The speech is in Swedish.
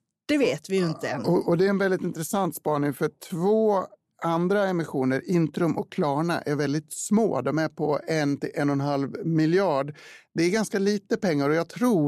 det vet vi ju inte än. Ja, och det är en väldigt intressant spaning för två Andra emissioner, Intrum och Klarna, är väldigt små. De är på en till en och en halv miljard. Det är ganska lite pengar och jag